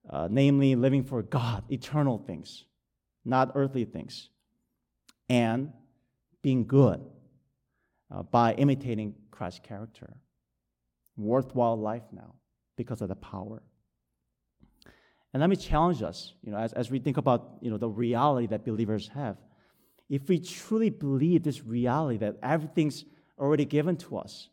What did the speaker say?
namely, living for God, eternal things, not earthly things. And being good uh, by imitating Christ's character. Worthwhile life now because of the power. And let me challenge us, you know, as, as we think about, you know, the reality that believers have. If we truly believe this reality that everything's already given to us,